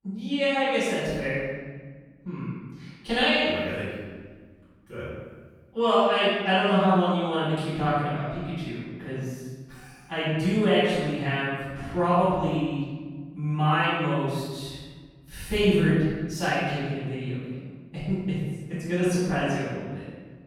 Yeah, I guess that's fair. Hmm. Can I? And like, I think. Good. Well, I I don't know how long you wanted to keep talking about Pikachu because I do actually have probably my most favored sidekick in a video game and it's it's gonna surprise you a little bit